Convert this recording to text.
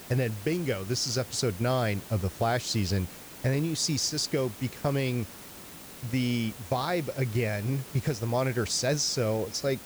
and then bingo, this is episode nine of the flash season, and then you see Cisco becoming the vibe again because the monitor says so. It's like